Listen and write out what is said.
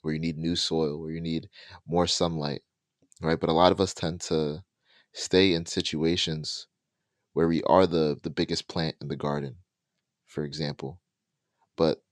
where you need new soil where you need more sunlight right but a lot of us tend to stay in situations where we are the, the biggest plant in the garden for example but